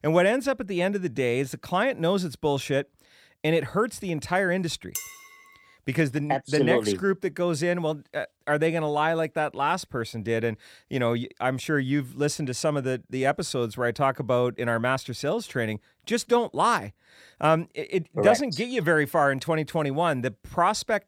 and what ends up at the end of the day is the client knows it's bullshit and it hurts the entire industry because the, the next group that goes in well uh, are they going to lie like that last person did and you know i'm sure you've listened to some of the, the episodes where i talk about in our master sales training just don't lie um, it, it doesn't get you very far in 2021 the